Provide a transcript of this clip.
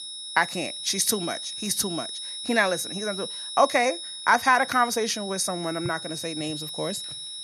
I can't. She's too much. He's too much. He's not listening. He's not too- Okay. I've had a conversation with someone, I'm not going to say names, of course.